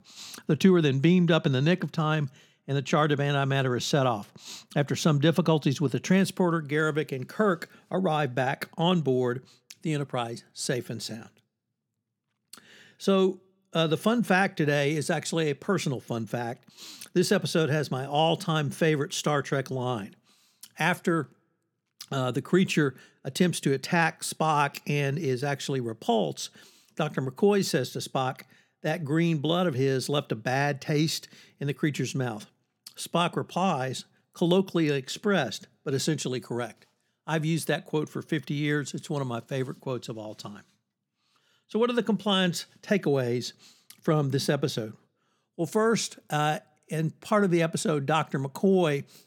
The two are then beamed up in the nick of time, and the charge of antimatter is set off. After some difficulties with the transporter, Garovic and Kirk arrive back on board the Enterprise safe and sound. So, uh, the fun fact today is actually a personal fun fact. This episode has my all time favorite Star Trek line. After uh, the creature attempts to attack Spock and is actually repulsed, Dr. McCoy says to Spock, That green blood of his left a bad taste in the creature's mouth. Spock replies, colloquially expressed, but essentially correct. I've used that quote for 50 years. It's one of my favorite quotes of all time. So, what are the compliance takeaways from this episode? Well, first, uh, in part of the episode, Dr. McCoy